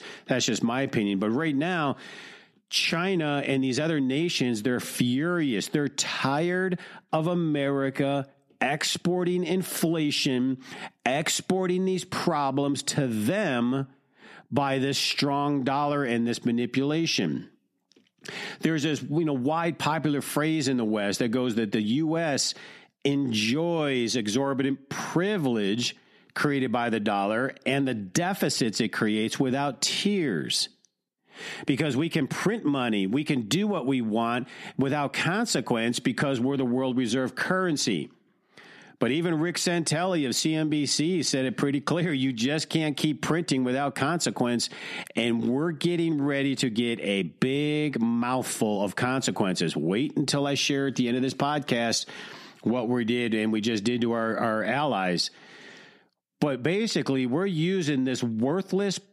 that's just my opinion. but right now, china and these other nations, they're furious. they're tired of america exporting inflation, exporting these problems to them by this strong dollar and this manipulation. there's this, you know, wide popular phrase in the west that goes that the u.s. enjoys exorbitant privilege. Created by the dollar and the deficits it creates without tears. Because we can print money, we can do what we want without consequence because we're the world reserve currency. But even Rick Santelli of CNBC said it pretty clear you just can't keep printing without consequence. And we're getting ready to get a big mouthful of consequences. Wait until I share at the end of this podcast what we did and we just did to our, our allies. But basically, we're using this worthless